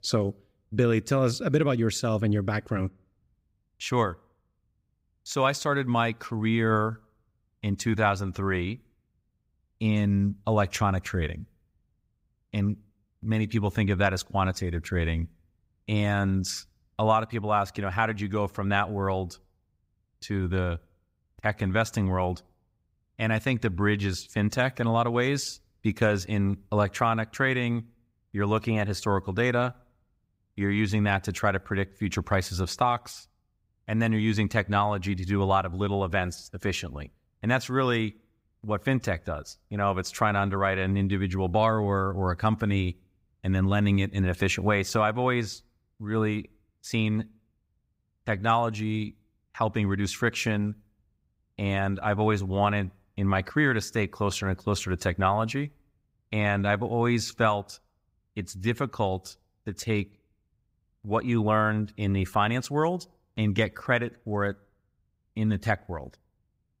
so billy tell us a bit about yourself and your background sure so i started my career in 2003 in electronic trading and many people think of that as quantitative trading and a lot of people ask you know how did you go from that world to the tech investing world. And I think the bridge is FinTech in a lot of ways, because in electronic trading, you're looking at historical data, you're using that to try to predict future prices of stocks, and then you're using technology to do a lot of little events efficiently. And that's really what FinTech does. You know, if it's trying to underwrite an individual borrower or a company and then lending it in an efficient way. So I've always really seen technology. Helping reduce friction. And I've always wanted in my career to stay closer and closer to technology. And I've always felt it's difficult to take what you learned in the finance world and get credit for it in the tech world.